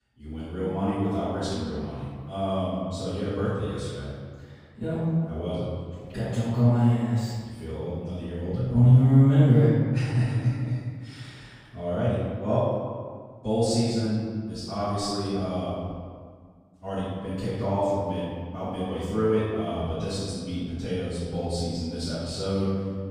You win real money without risking real money. Um, so you had a birthday yesterday. Yep. How was it? Got drunk on my ass. You feel old? Another year older? Don't even remember it. All righty. Well, bowl season. Is obviously uh, already been kicked off. We're mid about midway through it, uh, but this is the meat and potatoes of bowl season. This episode,